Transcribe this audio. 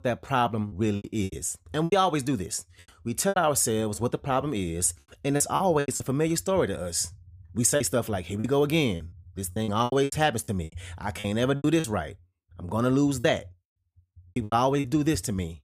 that problem really is and we always do this we tell ourselves what the problem is and it's always a familiar story to us we say stuff like here we go again this thing always happens to me i can't ever do this right i'm going to lose that People always do this to me.